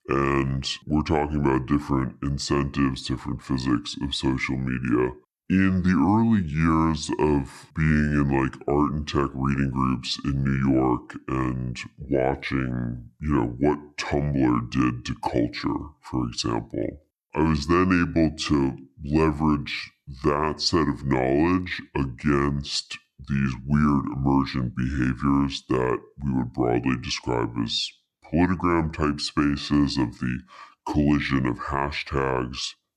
and we're talking about different incentives different physics of social media in the early years of being in like art and tech reading groups in new york and watching you know what tumblr did to culture for example i was then able to leverage that set of knowledge against these weird emergent behaviors that we would broadly describe as type spaces of the collision of hashtags,